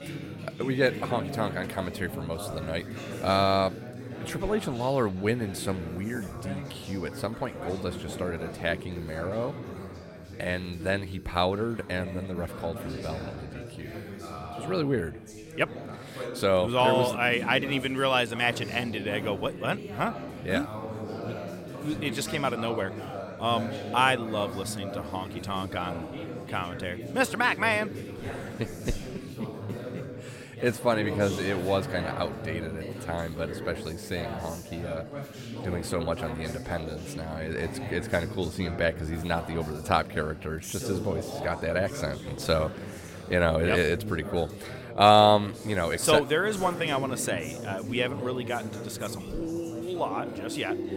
we get Honky Tonk on commentary for most of the night. Uh, Triple H and Lawler win in some weird DQ. At some point, Goldust just started attacking Marrow and then he powdered and then the ref called for the bell and it was a DQ. It was really weird. Yep. So it was, there all, was I, I didn't even realize the match had ended. I go, What what? Huh? Yeah. It just came out of nowhere. Um, I love listening to honky tonk on commentary. Mr. Yeah. it's funny because it was kind of outdated at the time but especially seeing honkia uh, doing so much on the independence now it, it's it's kind of cool to see him back because he's not the over-the-top character it's just his voice he's got that accent and so you know it, yep. it, it's pretty cool um you know except- so there is one thing i want to say uh, we haven't really gotten to discuss a whole lot just yet